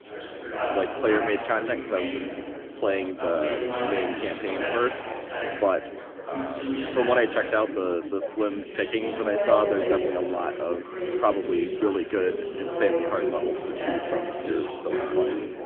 like player made content cuz I was just playing the main campaign first, but um from what I checked out the the slim pickings that I saw, there's definitely a lot of probably really good insanely hard levels to choose from if you're so inclined.